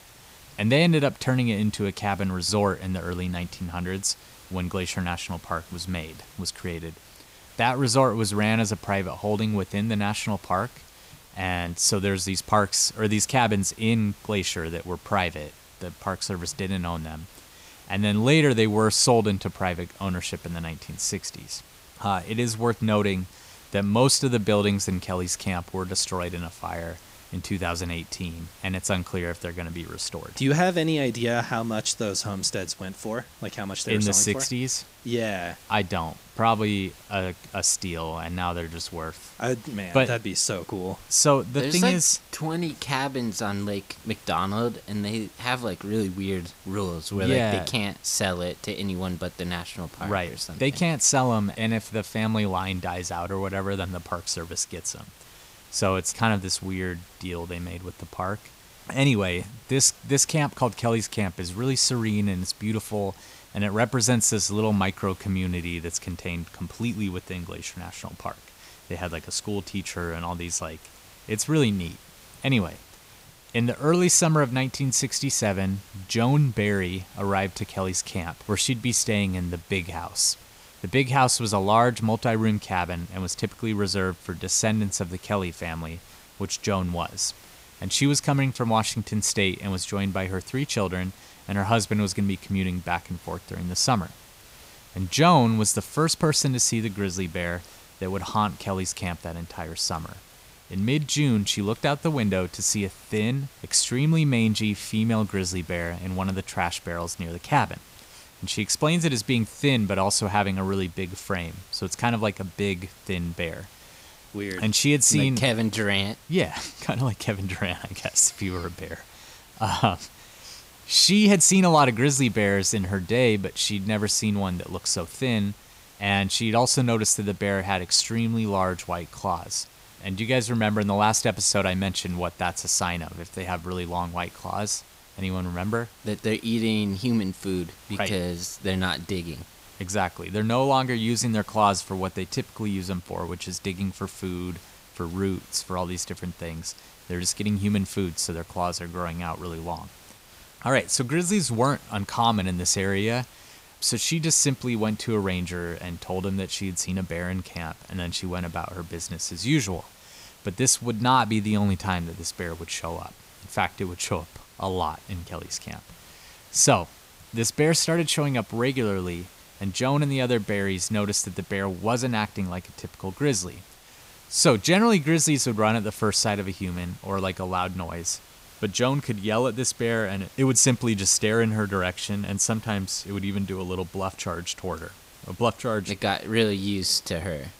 And they ended up turning it into a cabin resort in the early 1900s when Glacier National Park was made, was created that resort was ran as a private holding within the national park and so there's these parks or these cabins in glacier that were private the park service didn't own them and then later they were sold into private ownership in the 1960s uh, it is worth noting that most of the buildings in kelly's camp were destroyed in a fire in 2018, and it's unclear if they're going to be restored. Do you have any idea how much those homesteads went for? Like how much they're in were the 60s? For? Yeah. I don't. Probably a, a steal, and now they're just worth. I, man, but, that'd be so cool. So the There's thing like is 20 cabins on Lake McDonald, and they have like really weird rules where yeah. like they can't sell it to anyone but the national park right. or something. They can't sell them, and if the family line dies out or whatever, then the park service gets them so it's kind of this weird deal they made with the park anyway this, this camp called kelly's camp is really serene and it's beautiful and it represents this little micro community that's contained completely within glacier national park they had like a school teacher and all these like it's really neat anyway in the early summer of 1967 joan barry arrived to kelly's camp where she'd be staying in the big house the big house was a large multi room cabin and was typically reserved for descendants of the Kelly family, which Joan was. And she was coming from Washington State and was joined by her three children, and her husband was going to be commuting back and forth during the summer. And Joan was the first person to see the grizzly bear that would haunt Kelly's camp that entire summer. In mid June, she looked out the window to see a thin, extremely mangy female grizzly bear in one of the trash barrels near the cabin and she explains it as being thin but also having a really big frame so it's kind of like a big thin bear weird and she had seen like kevin durant yeah kind of like kevin durant i guess if you were a bear um, she had seen a lot of grizzly bears in her day but she'd never seen one that looked so thin and she'd also noticed that the bear had extremely large white claws and do you guys remember in the last episode i mentioned what that's a sign of if they have really long white claws Anyone remember? That they're eating human food because right. they're not digging. Exactly. They're no longer using their claws for what they typically use them for, which is digging for food, for roots, for all these different things. They're just getting human food. So their claws are growing out really long. All right. So grizzlies weren't uncommon in this area. So she just simply went to a ranger and told him that she had seen a bear in camp. And then she went about her business as usual. But this would not be the only time that this bear would show up. In fact, it would show up a lot in Kelly's camp. So, this bear started showing up regularly, and Joan and the other berries noticed that the bear wasn't acting like a typical grizzly. So, generally, grizzlies would run at the first sight of a human or like a loud noise, but Joan could yell at this bear and it would simply just stare in her direction. And sometimes it would even do a little bluff charge toward her. A bluff charge. It got really used to her